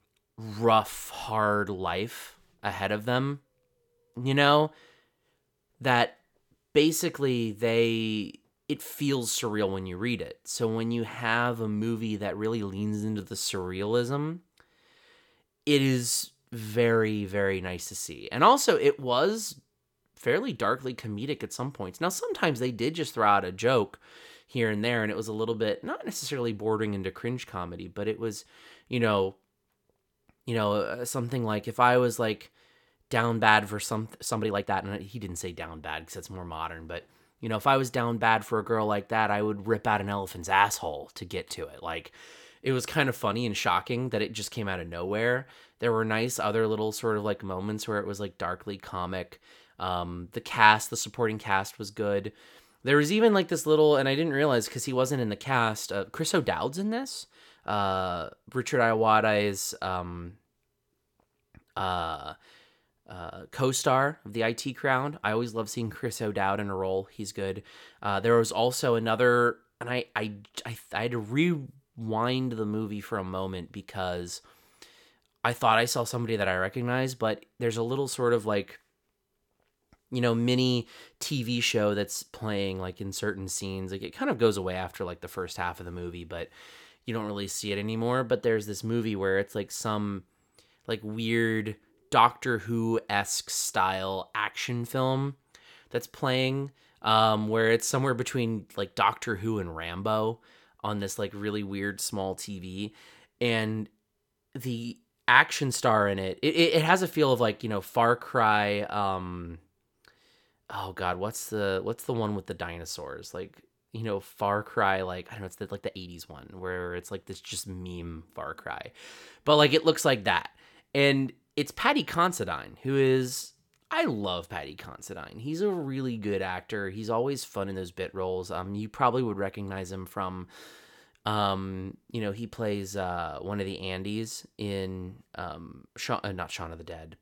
rough hard life ahead of them you know that basically they it feels surreal when you read it so when you have a movie that really leans into the surrealism it is very very nice to see and also it was fairly darkly comedic at some points. Now sometimes they did just throw out a joke here and there and it was a little bit not necessarily bordering into cringe comedy, but it was, you know, you know, something like if I was like down bad for some somebody like that and he didn't say down bad cuz that's more modern, but you know, if I was down bad for a girl like that, I would rip out an elephant's asshole to get to it. Like it was kind of funny and shocking that it just came out of nowhere. There were nice other little sort of like moments where it was like darkly comic um the cast the supporting cast was good there was even like this little and i didn't realize because he wasn't in the cast uh, chris o'dowd's in this uh richard iowada um uh, uh co-star of the it crown i always love seeing chris o'dowd in a role he's good uh there was also another and I, I i i had to rewind the movie for a moment because i thought i saw somebody that i recognized but there's a little sort of like you know, mini TV show that's playing like in certain scenes. Like it kind of goes away after like the first half of the movie, but you don't really see it anymore. But there's this movie where it's like some like weird Doctor Who esque style action film that's playing, um, where it's somewhere between like Doctor Who and Rambo on this like really weird small TV. And the action star in it, it, it, it has a feel of like, you know, Far Cry, um, Oh god, what's the what's the one with the dinosaurs? Like, you know, Far Cry like, I don't know, it's the, like the 80s one where it's like this just meme Far Cry. But like it looks like that. And it's Patty Considine, who is I love Patty Considine. He's a really good actor. He's always fun in those bit roles. Um you probably would recognize him from um you know, he plays uh, one of the Andes in um, Shaun, uh, not Shawn of the Dead,